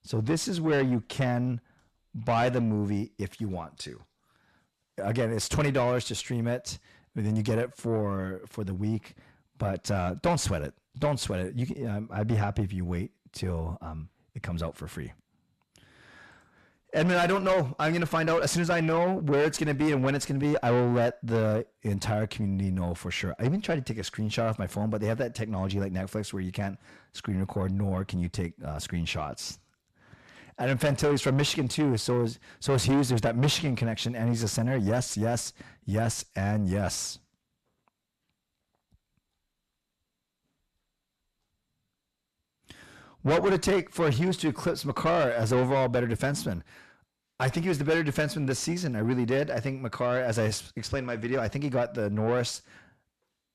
so this is where you can buy the movie if you want to again it's twenty dollars to stream it and then you get it for for the week but uh, don't sweat it don't sweat it you can, i'd be happy if you wait till um it comes out for free Edmund, I don't know. I'm going to find out. As soon as I know where it's going to be and when it's going to be, I will let the entire community know for sure. I even tried to take a screenshot off my phone, but they have that technology like Netflix where you can't screen record nor can you take uh, screenshots. Adam Fantilli is from Michigan, too. So is, so is Hughes. There's that Michigan connection, and he's a center. Yes, yes, yes, and yes. What would it take for Hughes to eclipse McCarr as overall better defenseman? I think he was the better defenseman this season. I really did. I think McCarr, as I explained in my video, I think he got the Norris